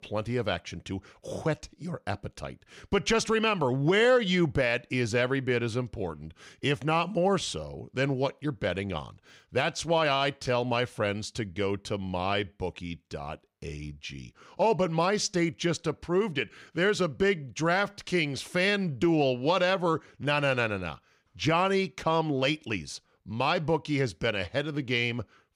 plenty of action to whet your appetite. But just remember where you bet is every bit as important, if not more so, than what you're betting on. That's why I tell my friends to go to mybookie.ag. Oh, but my state just approved it. There's a big DraftKings fan duel, whatever. No, no, no, no, no. Johnny, come latelys. My bookie has been ahead of the game